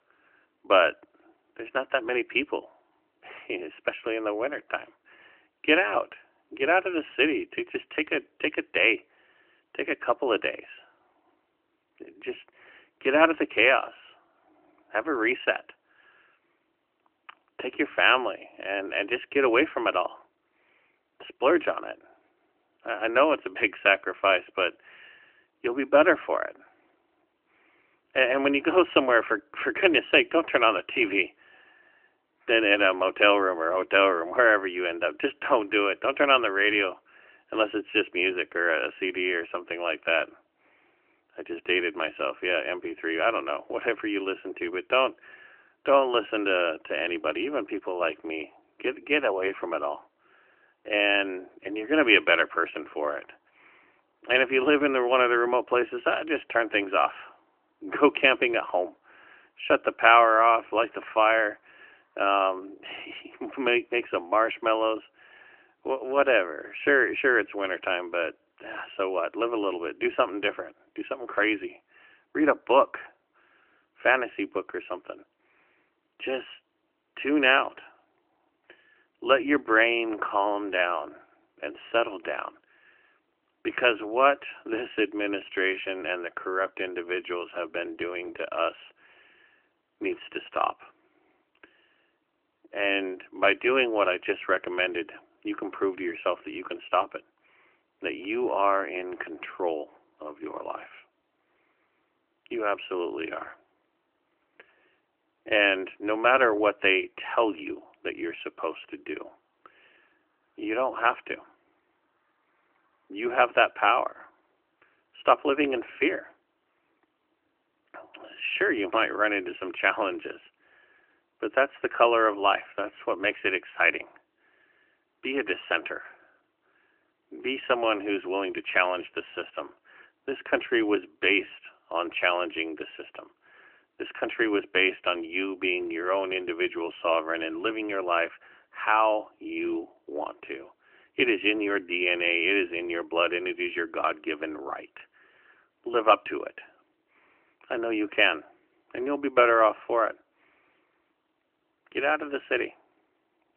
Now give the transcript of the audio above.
but there's not that many people especially in the wintertime. get out, get out of the city to just take a take a day, take a couple of days just. Get out of the chaos. Have a reset. Take your family and, and just get away from it all. Splurge on it. I, I know it's a big sacrifice, but you'll be better for it. And, and when you go somewhere, for, for goodness sake, don't turn on the TV in, in a motel room or hotel room, wherever you end up. Just don't do it. Don't turn on the radio unless it's just music or a CD or something like that i just dated myself yeah mp3 i don't know whatever you listen to but don't don't listen to to anybody even people like me get get away from it all and and you're gonna be a better person for it and if you live in the, one of the remote places I just turn things off go camping at home shut the power off light the fire um make make some marshmallows Wh- whatever sure sure it's wintertime but so, what? Live a little bit. Do something different. Do something crazy. Read a book, fantasy book, or something. Just tune out. Let your brain calm down and settle down. Because what this administration and the corrupt individuals have been doing to us needs to stop. And by doing what I just recommended, you can prove to yourself that you can stop it. That you are in control of your life. You absolutely are. And no matter what they tell you that you're supposed to do, you don't have to. You have that power. Stop living in fear. Sure, you might run into some challenges, but that's the color of life, that's what makes it exciting. Be a dissenter. Be someone who's willing to challenge the system. This country was based on challenging the system. This country was based on you being your own individual sovereign and living your life how you want to. It is in your DNA, it is in your blood, and it is your God given right. Live up to it. I know you can, and you'll be better off for it. Get out of the city,